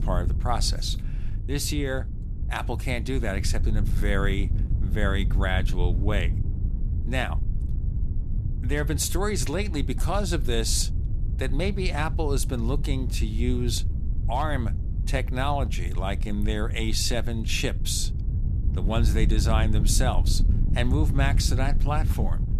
part of the process. This year, Apple can't do that except in a very, very gradual way. Now, there have been stories lately because of this that maybe Apple has been looking to use ARM technology, like in their A7 chips. The ones they design themselves and move Max to that platform.